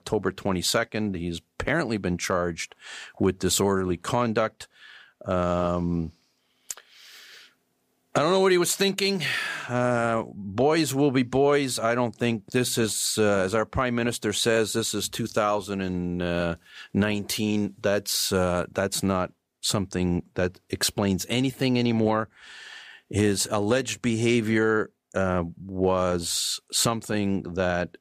22nd he's apparently been charged with disorderly conduct um I don't know what he was thinking. Uh, boys will be boys. I don't think this is, uh, as our prime minister says, this is 2019. That's uh, that's not something that explains anything anymore. His alleged behavior uh, was something that